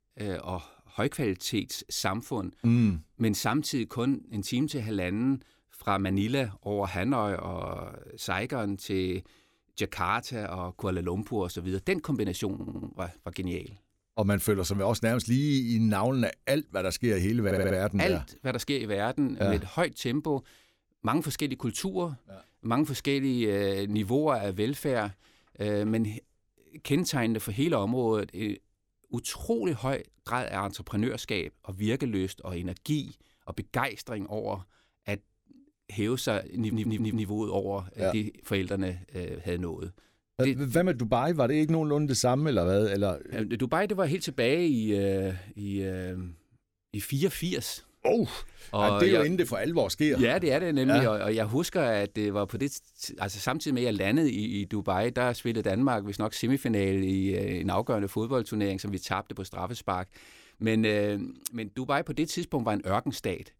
og højkvalitets samfund, mm. men samtidig kun en time til halvanden fra Manila over Hanoi og Saigon til Jakarta og Kuala Lumpur osv. Den kombination var var genial. Og man føler sig også nærmest lige i navlen af alt, hvad der sker i hele verden. Her. Alt, hvad der sker i verden ja. med et højt tempo, mange forskellige kulturer, ja mange forskellige øh, niveauer af velfærd, øh, men kendetegnende for hele området er utrolig høj grad af entreprenørskab og virkeløst og energi og begejstring over at hæve sig niveauet over ja. det forældrene øh, havde nået. Hvad med Dubai? Var det ikke nogenlunde det samme eller hvad? Eller Dubai, det var helt tilbage i øh, i øh, i 84. Oh, er og det er inden det for alvor sker. Ja, det er det nemlig. Ja. Og, og jeg husker, at det var på det. Altså samtidig med, at jeg landede i, i Dubai, der spillede Danmark hvis nok semifinal i øh, en afgørende fodboldturnering, som vi tabte på Straffespark. Men, øh, men Dubai på det tidspunkt var en ørkenstat.